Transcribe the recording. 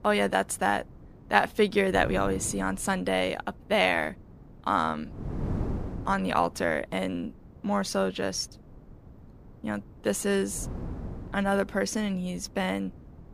oh yeah that's that that figure that we always see on sunday up there um on the altar and more so just you know this is another person and he's been